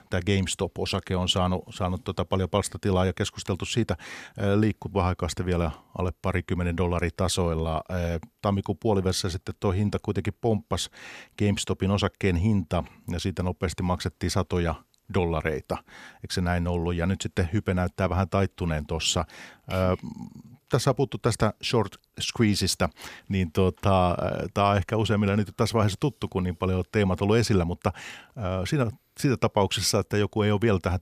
tämä GameStop-osake on saanut, saanut tota paljon palstatilaa ja keskusteltu siitä. Liikkuu vahaikaasti vielä alle parikymmenen dollari tasoilla. Tammikuun puolivässä sitten tuo hinta kuitenkin pomppasi GameStopin osakkeen hinta ja siitä nopeasti maksettiin satoja dollareita. Eikö se näin ollut? Ja nyt sitten hype näyttää vähän taittuneen tuossa. Tässä on puhuttu tästä short squeezeista, niin tota, tämä on ehkä useimmilla nyt tässä vaiheessa tuttu, kun niin paljon on teemat ollut esillä, mutta äh, siinä siitä tapauksessa, että joku ei ole vielä tähän